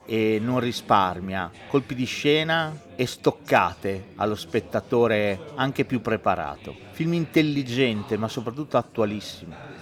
e non risparmia colpi di scena e stoccate allo spettatore anche più preparato. Film intelligente ma soprattutto attualissimo,